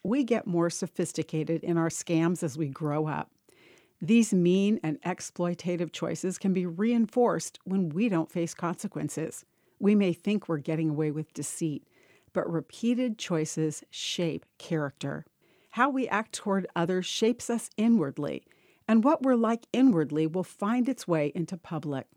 we get more sophisticated in our scams as we grow up. These mean and exploitative choices can be reinforced when we don't face consequences. We may think we're getting away with deceit, but repeated choices shape character. How we act toward others shapes us inwardly, and what we're like inwardly will find its way into public.